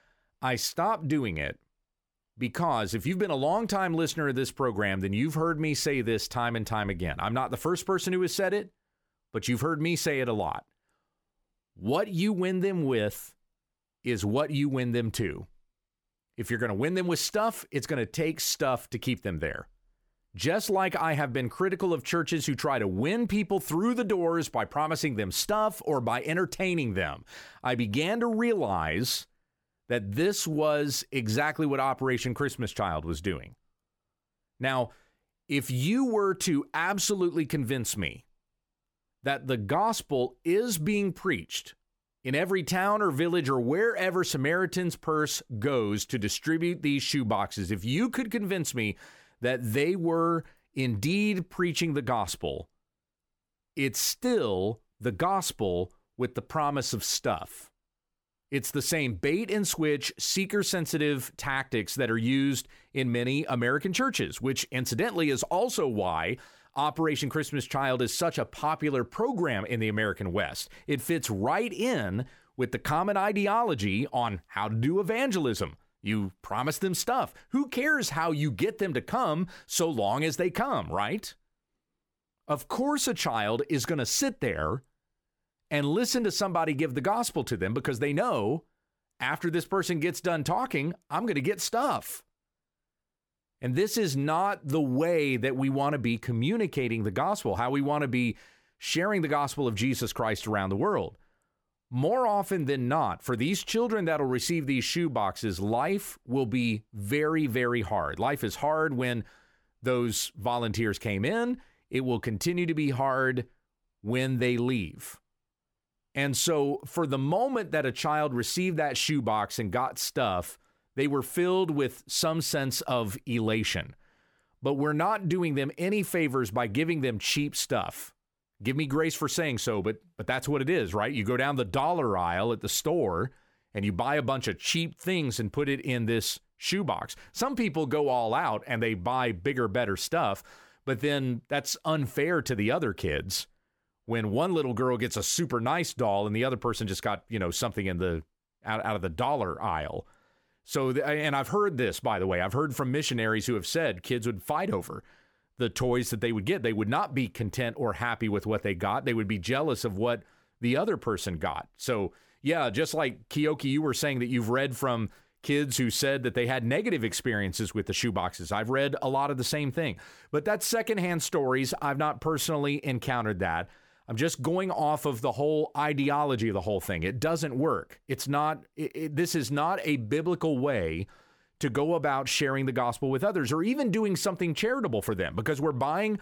I stopped doing it because if you've been a longtime listener of this program, then you've heard me say this time and time again. I'm not the first person who has said it, but you've heard me say it a lot. What you win them with. Is what you win them to. If you're going to win them with stuff, it's going to take stuff to keep them there. Just like I have been critical of churches who try to win people through the doors by promising them stuff or by entertaining them, I began to realize that this was exactly what Operation Christmas Child was doing. Now, if you were to absolutely convince me that the gospel is being preached, in every town or village or wherever Samaritan's purse goes to distribute these shoe boxes if you could convince me that they were indeed preaching the gospel it's still the gospel with the promise of stuff it's the same bait and switch, seeker sensitive tactics that are used in many American churches, which incidentally is also why Operation Christmas Child is such a popular program in the American West. It fits right in with the common ideology on how to do evangelism. You promise them stuff. Who cares how you get them to come so long as they come, right? Of course, a child is going to sit there. And listen to somebody give the gospel to them because they know after this person gets done talking, I'm gonna get stuff. And this is not the way that we wanna be communicating the gospel, how we wanna be sharing the gospel of Jesus Christ around the world. More often than not, for these children that'll receive these shoeboxes, life will be very, very hard. Life is hard when those volunteers came in, it will continue to be hard when they leave. And so for the moment that a child received that shoebox and got stuff they were filled with some sense of elation but we're not doing them any favors by giving them cheap stuff give me grace for saying so but but that's what it is right you go down the dollar aisle at the store and you buy a bunch of cheap things and put it in this shoebox some people go all out and they buy bigger better stuff but then that's unfair to the other kids when one little girl gets a super nice doll and the other person just got, you know, something in the out, out of the dollar aisle. So the, and I've heard this by the way. I've heard from missionaries who have said kids would fight over the toys that they would get. They would not be content or happy with what they got. They would be jealous of what the other person got. So, yeah, just like Kioki, you were saying that you've read from kids who said that they had negative experiences with the shoeboxes. I've read a lot of the same thing. But that's secondhand stories. I've not personally encountered that. I'm just going off of the whole ideology of the whole thing. It doesn't work. It's not it, it, this is not a biblical way to go about sharing the gospel with others or even doing something charitable for them because we're buying